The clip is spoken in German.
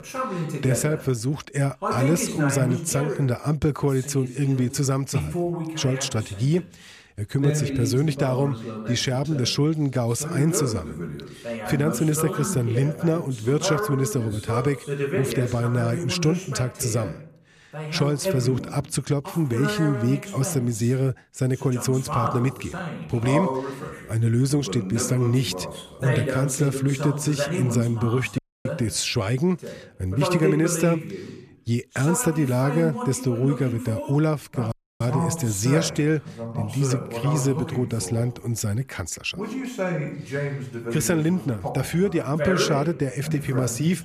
Deshalb versucht er alles, um seine zankende Ampelkoalition irgendwie zusammenzuhalten. Scholz Strategie? Er kümmert sich persönlich darum, die Scherben des Schuldengaus einzusammeln. Finanzminister Christian Lindner und Wirtschaftsminister Robert Habeck ruft er beinahe im Stundentakt zusammen. Scholz versucht abzuklopfen, welchen Weg aus der Misere seine Koalitionspartner mitgehen. Problem? Eine Lösung steht bislang nicht. Und der Kanzler flüchtet sich in sein berüchtigtes Schweigen. Ein wichtiger Minister. Je ernster die Lage, desto ruhiger wird der Olaf. Gerade ist er sehr still, denn diese Krise bedroht das Land und seine Kanzlerschaft. Christian Lindner. Dafür die Ampel schadet der FDP massiv.